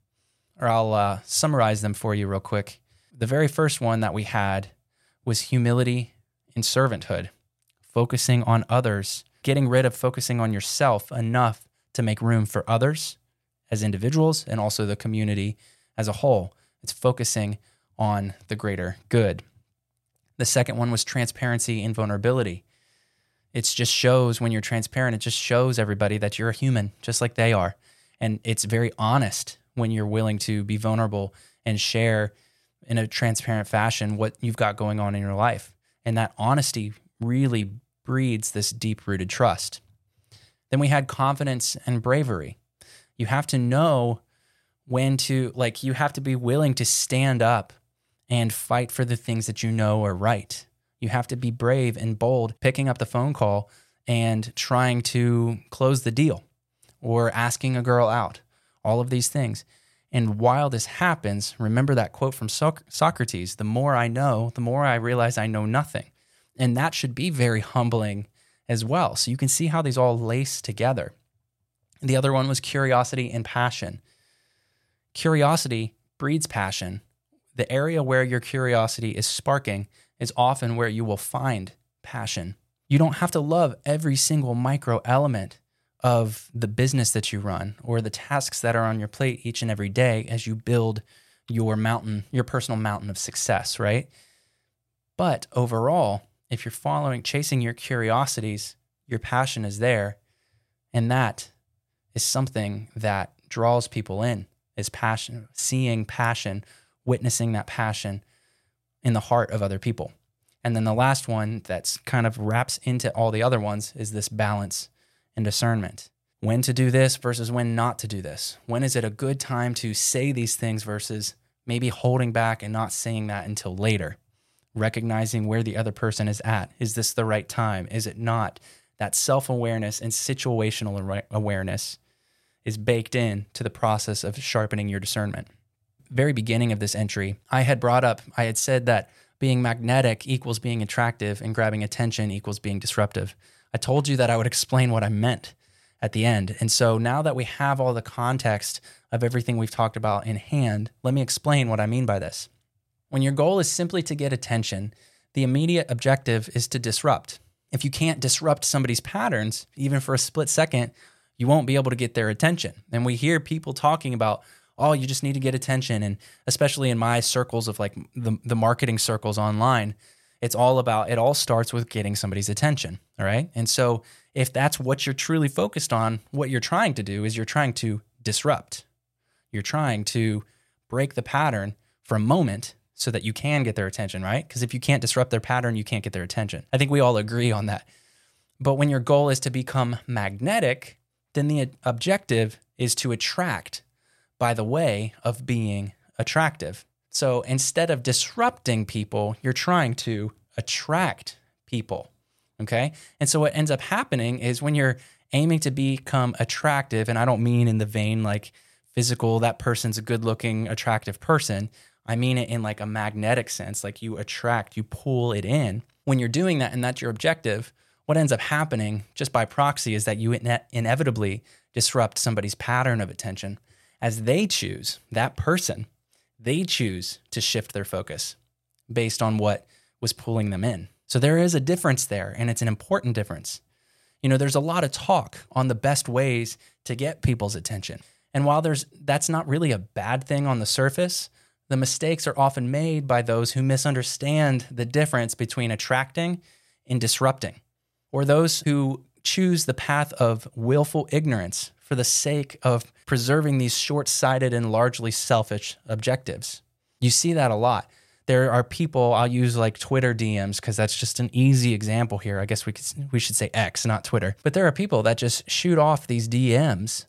Or I'll uh, summarize them for you real quick. The very first one that we had. Was humility and servanthood, focusing on others, getting rid of focusing on yourself enough to make room for others as individuals and also the community as a whole. It's focusing on the greater good. The second one was transparency and vulnerability. It just shows when you're transparent, it just shows everybody that you're a human, just like they are. And it's very honest when you're willing to be vulnerable and share. In a transparent fashion, what you've got going on in your life. And that honesty really breeds this deep rooted trust. Then we had confidence and bravery. You have to know when to, like, you have to be willing to stand up and fight for the things that you know are right. You have to be brave and bold, picking up the phone call and trying to close the deal or asking a girl out, all of these things. And while this happens, remember that quote from Socrates the more I know, the more I realize I know nothing. And that should be very humbling as well. So you can see how these all lace together. And the other one was curiosity and passion. Curiosity breeds passion. The area where your curiosity is sparking is often where you will find passion. You don't have to love every single micro element. Of the business that you run or the tasks that are on your plate each and every day as you build your mountain, your personal mountain of success, right? But overall, if you're following, chasing your curiosities, your passion is there. And that is something that draws people in is passion, seeing passion, witnessing that passion in the heart of other people. And then the last one that's kind of wraps into all the other ones is this balance and discernment. When to do this versus when not to do this. When is it a good time to say these things versus maybe holding back and not saying that until later. Recognizing where the other person is at, is this the right time, is it not? That self-awareness and situational ar- awareness is baked in to the process of sharpening your discernment. Very beginning of this entry, I had brought up, I had said that being magnetic equals being attractive and grabbing attention equals being disruptive. I told you that I would explain what I meant at the end. And so now that we have all the context of everything we've talked about in hand, let me explain what I mean by this. When your goal is simply to get attention, the immediate objective is to disrupt. If you can't disrupt somebody's patterns, even for a split second, you won't be able to get their attention. And we hear people talking about, oh, you just need to get attention. And especially in my circles of like the, the marketing circles online, it's all about, it all starts with getting somebody's attention. All right. And so, if that's what you're truly focused on, what you're trying to do is you're trying to disrupt. You're trying to break the pattern for a moment so that you can get their attention, right? Because if you can't disrupt their pattern, you can't get their attention. I think we all agree on that. But when your goal is to become magnetic, then the objective is to attract by the way of being attractive. So instead of disrupting people, you're trying to attract people. Okay. And so what ends up happening is when you're aiming to become attractive, and I don't mean in the vein like physical, that person's a good looking, attractive person. I mean it in like a magnetic sense, like you attract, you pull it in. When you're doing that and that's your objective, what ends up happening just by proxy is that you inevitably disrupt somebody's pattern of attention as they choose that person. They choose to shift their focus based on what was pulling them in. So there is a difference there, and it's an important difference. You know, there's a lot of talk on the best ways to get people's attention. And while there's, that's not really a bad thing on the surface, the mistakes are often made by those who misunderstand the difference between attracting and disrupting, or those who choose the path of willful ignorance for the sake of preserving these short-sighted and largely selfish objectives. You see that a lot. There are people I'll use like Twitter DMs cuz that's just an easy example here. I guess we could we should say X, not Twitter. But there are people that just shoot off these DMs